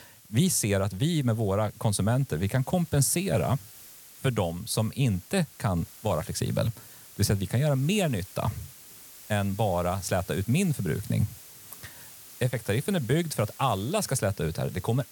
Vi ser att vi med våra konsumenter, vi kan kompensera för dem som inte kan vara flexibel. Det vill säga att vi kan göra mer nytta än bara släta ut min förbrukning. Effekttariffen är byggd för att alla ska släta ut här. Det kommer